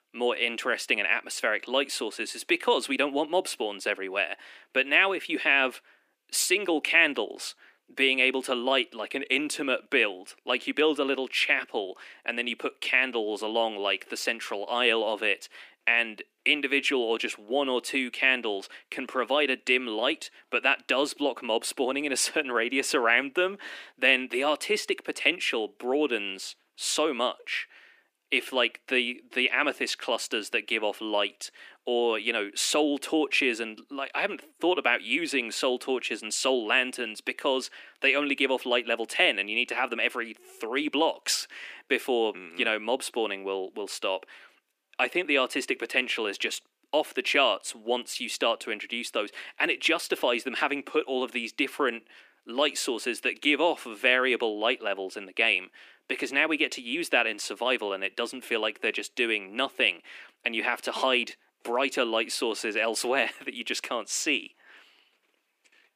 more interesting and atmospheric light sources is because we don't want mob spawns everywhere. But now, if you have single candles being able to light like an intimate build, like you build a little chapel and then you put candles along like the central aisle of it, and individual or just one or two candles can provide a dim light but that does block mob spawning in a certain radius around them then the artistic potential broadens so much if like the the amethyst clusters that give off light or you know soul torches and like i haven't thought about using soul torches and soul lanterns because they only give off light level 10 and you need to have them every 3 blocks before mm-hmm. you know mob spawning will will stop i think the artistic potential is just off the charts once you start to introduce those and it justifies them having put all of these different light sources that give off variable light levels in the game because now we get to use that in survival and it doesn't feel like they're just doing nothing and you have to hide brighter light sources elsewhere that you just can't see